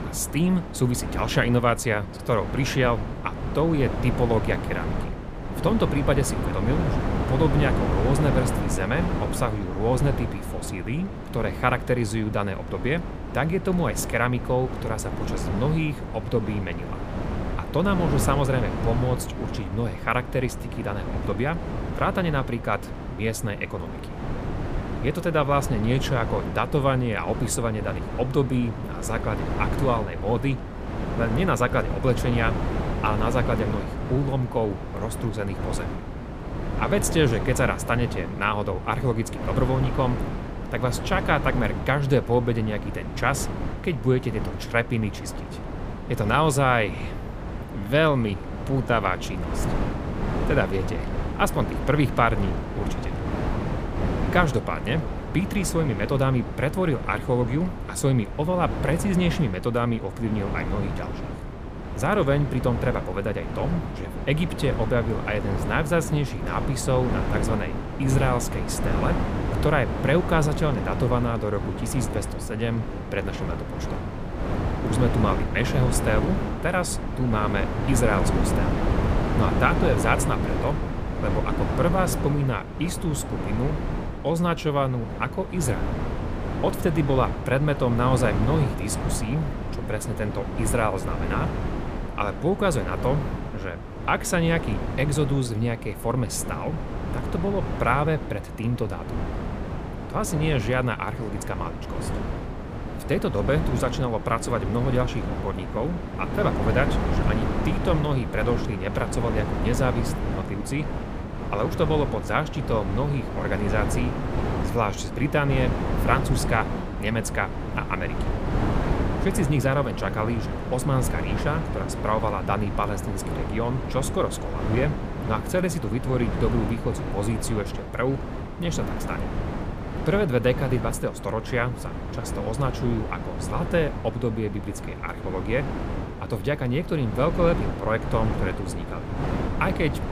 A s tým súvisí ďalšia inovácia, s ktorou prišiel, a to je typológia keramiky. V tomto prípade si uvedomil, že podobne ako rôzne vrstvy zeme obsahujú rôzne typy fosílí, ktoré charakterizujú dané obdobie, tak je tomu aj s keramikou, ktorá sa počas mnohých období menila. A to nám môže samozrejme pomôcť určiť mnohé charakteristiky daného obdobia, vrátane napríklad miestnej ekonomiky. Je to teda vlastne niečo ako datovanie a opisovanie daných období na základe aktuálnej módy, len nie na základe oblečenia, ale na základe mnohých úlomkov roztrúsených po zemi. A vedzte, že keď sa raz stanete náhodou archeologickým dobrovoľníkom, tak vás čaká takmer každé po obede nejaký ten čas, keď budete tieto črepiny čistiť. Je to naozaj veľmi pútavá činnosť. Teda viete, aspoň tých prvých pár dní určite. Každopádne, Pítri svojimi metodami pretvoril archeológiu a svojimi oveľa precíznejšími metodami ovplyvnil aj mnohých ďalších. Zároveň pritom treba povedať aj to, že v Egypte objavil aj jeden z najvzácnejších nápisov na tzv. izraelskej stéle, ktorá je preukázateľne datovaná do roku 1207 pred našim letopočtom. Už sme tu mali mešeho stélu, teraz tu máme izraelskú stélu. No a táto je vzácna preto, lebo ako prvá spomína istú skupinu označovanú ako Izrael. Odtedy bola predmetom naozaj mnohých diskusí, čo presne tento Izrael znamená, ale poukazuje na to, že ak sa nejaký exodus v nejakej forme stal, tak to bolo práve pred týmto dátumom. To asi nie je žiadna archeologická maličkosť. V tejto dobe tu začínalo pracovať mnoho ďalších odborníkov a treba povedať, že ani títo mnohí predošli nepracovali ako nezávislí jednotlivci, ale už to bolo pod záštitom mnohých organizácií, zvlášť z Británie, Francúzska, Nemecka a Ameriky. Všetci z nich zároveň čakali, že Osmanská ríša, ktorá spravovala daný palestínsky región, čo skoro skolabuje, no a chceli si tu vytvoriť dobrú východzi pozíciu ešte prv, než sa tak stane. Prvé dve dekády 20. storočia sa často označujú ako zlaté obdobie biblickej archeológie, a to vďaka niektorým veľkolepým projektom, ktoré tu vznikali. Aj keď